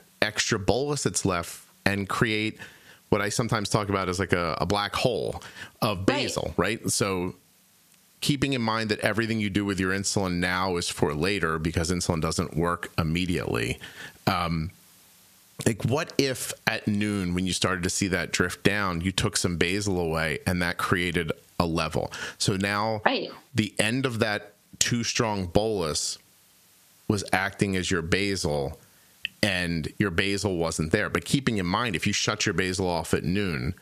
extra bolus that's left and create what I sometimes talk about as like a, a black hole of basal, right. right? So keeping in mind that everything you do with your insulin now is for later because insulin doesn't work immediately. Um, like what if at noon when you started to see that drift down, you took some basal away and that created a level? So now right. – the end of that too strong bolus was acting as your basal and your basal wasn't there but keeping in mind if you shut your basal off at noon